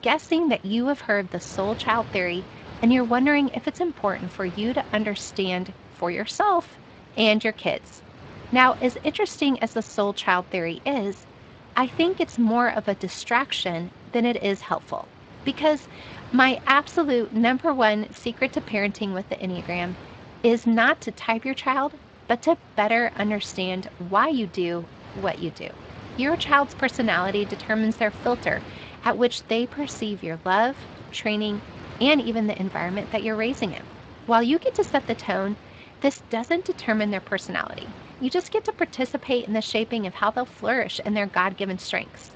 guessing that you have heard the soul child theory and you're wondering if it's important for you to understand for yourself and your kids. Now, as interesting as the soul child theory is, I think it's more of a distraction than it is helpful. Because my absolute number one secret to parenting with the Enneagram is not to type your child, but to better understand why you do what you do. Your child's personality determines their filter at which they perceive your love, training, and even the environment that you're raising in. While you get to set the tone, this doesn't determine their personality. You just get to participate in the shaping of how they'll flourish in their God given strengths.